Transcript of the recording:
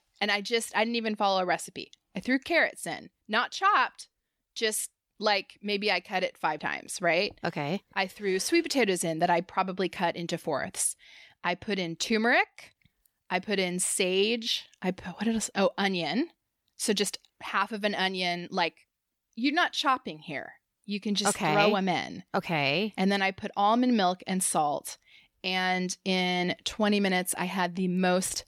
and I just I didn't even follow a recipe. I threw carrots in, not chopped, just like maybe I cut it five times, right? Okay. I threw sweet potatoes in that I probably cut into fourths. I put in turmeric. I put in sage. I put, what else? Oh, onion. So just half of an onion. Like you're not chopping here. You can just okay. throw them in. Okay. And then I put almond milk and salt. And in 20 minutes, I had the most